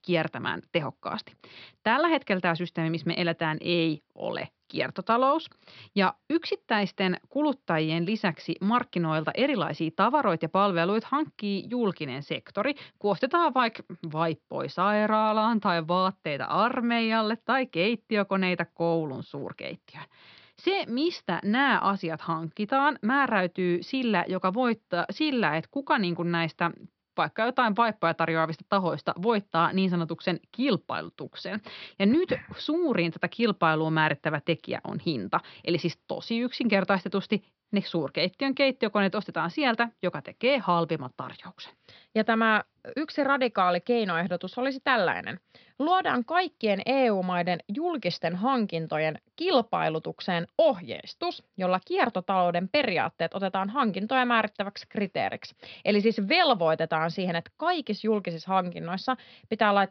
kiertämään tehokkaasti. Tällä hetkellä tämä systeemi, missä me elätään, ei ole kiertotalous. Ja yksittäisten kuluttajien lisäksi markkinoilta erilaisia tavaroita ja palveluita hankkii julkinen sektori. Kuostetaan vaikka vaippoi sairaalaan tai vaatteita armeijalle tai keittiökoneita koulun suurkeittiöön. Se, mistä nämä asiat hankitaan, määräytyy sillä, joka voittaa sillä, että kuka niin näistä vaikka jotain vaippoja tarjoavista tahoista voittaa niin sanotuksen kilpailutuksen. Ja nyt suurin tätä kilpailua määrittävä tekijä on hinta. Eli siis tosi yksinkertaistetusti ne suurkeittiön keittiökoneet ostetaan sieltä, joka tekee halvimmat tarjoukset. Ja tämä yksi radikaali keinoehdotus olisi tällainen. Luodaan kaikkien EU-maiden julkisten hankintojen kilpailutukseen ohjeistus, jolla kiertotalouden periaatteet otetaan hankintoja määrittäväksi kriteeriksi. Eli siis velvoitetaan siihen, että kaikissa julkisissa hankinnoissa pitää